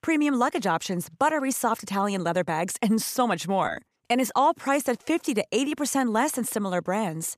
premium luggage options, buttery soft Italian leather bags, and so much more. And is all priced at 50 to 80% less than similar brands.